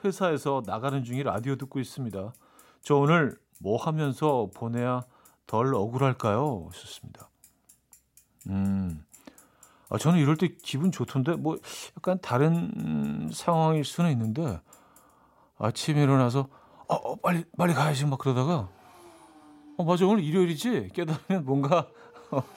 나가는 중에 라디오 듣고 있습니다. 저 오늘 뭐 하면서 보내야 덜 억울할까요? 싶습니다. 음. 아, 저는 이럴 때 기분 좋던데, 뭐, 약간 다른 상황일 수는 있는데, 아침에 일어나서, 어, 어 빨리, 빨리 가야지. 막 그러다가, 어, 맞아. 오늘 일요일이지. 깨달으면 뭔가,